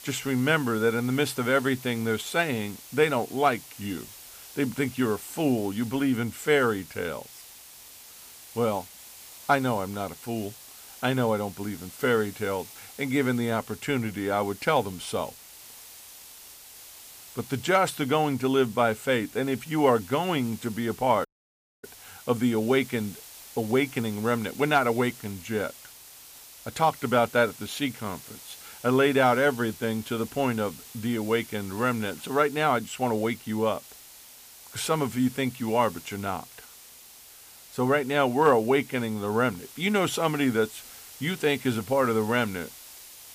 just remember that in the midst of everything they're saying they don't like you. They think you're a fool, you believe in fairy tales. Well, I know I'm not a fool. I know I don't believe in fairy tales, and given the opportunity I would tell them so. But the just are going to live by faith, and if you are going to be a part of the awakened awakening remnant, we're not awakened yet. I talked about that at the Sea Conference. I laid out everything to the point of the awakened remnant. So right now I just want to wake you up. Some of you think you are, but you're not. So, right now, we're awakening the remnant. If you know somebody that you think is a part of the remnant,